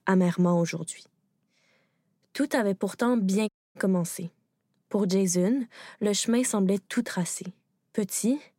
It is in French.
amèrement aujourd'hui. Tout avait pourtant bien commencé. Pour Jason, le chemin semblait tout tracé. Petit,